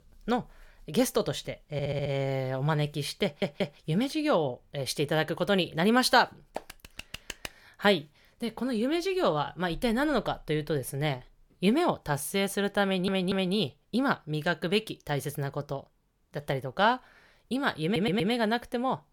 のゲストとしてお招きして、夢授業をしていただくことになりました。はい。で、この夢授業は、まあ、一体何なのかというとですね、夢を達成するために今磨くべき大切なことだったりとか、今夢がなくても